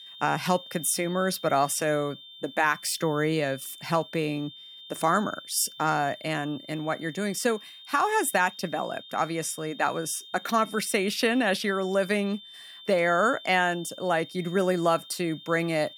help consumers, but also the backstory of helping the farmers uh, and and what you're doing. So, how has that developed? Obviously, that was a conversation as you're living there, and like you'd really love to bring it